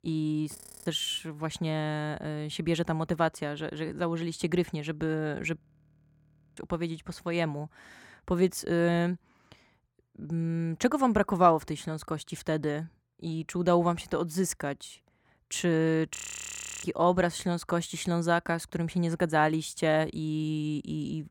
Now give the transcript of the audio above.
i stąd też właśnie się bierze ta motywacja, że, że założyliście gryfnie, żeby, żeby śląskość upowiedzieć po swojemu. Powiedz, e, czego Wam brakowało w tej śląskości wtedy i czy udało Wam się to odzyskać? Czy, czy taki obraz śląskości Ślązaka, z którym się nie zgadzaliście i, i, i